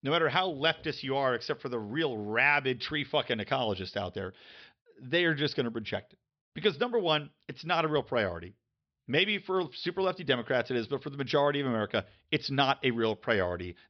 no matter how leftist you are except for the real rabid tree fucking ecologist out there they're just going to reject it because number one it's not a real priority Maybe for super-lefty Democrats it is, but for the majority of America, it's not a real priority.